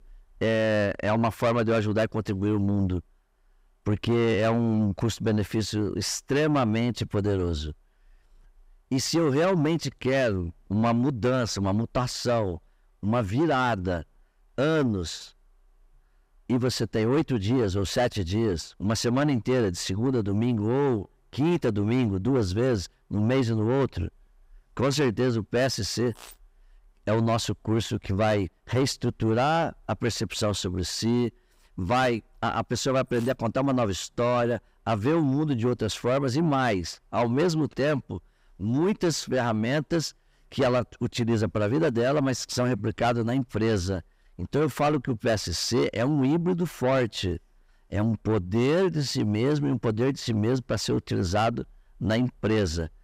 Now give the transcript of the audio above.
É é uma forma de eu ajudar e contribuir o mundo, porque é um custo-benefício extremamente poderoso. E se eu realmente quero uma mudança, uma mutação, uma virada, anos e você tem oito dias ou sete dias, uma semana inteira de segunda a domingo ou quinta a domingo duas vezes no um mês e no outro com certeza o PSC é o nosso curso que vai reestruturar a percepção sobre si, vai a, a pessoa vai aprender a contar uma nova história, a ver o mundo de outras formas e mais. Ao mesmo tempo, muitas ferramentas que ela utiliza para a vida dela, mas que são replicados na empresa. Então, eu falo que o PSC é um híbrido forte, é um poder de si mesmo e um poder de si mesmo para ser utilizado na empresa.